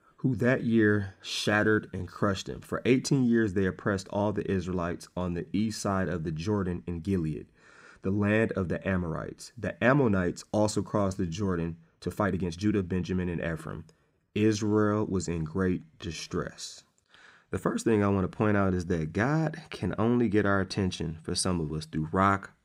who that year shattered and crushed him. For eighteen years they oppressed all the Israelites on the east side of the Jordan in Gilead, the land of the Amorites. The Ammonites also crossed the Jordan to fight against Judah, Benjamin, and Ephraim. Israel was in great distress. The first thing I want to point out is that God can only get our attention for some of us through rock